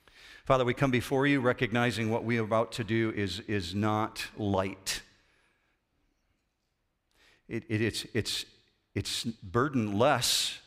Father, we come before you recognizing what we are about to do is, is not light. It, it, it's, it's, it's burdenless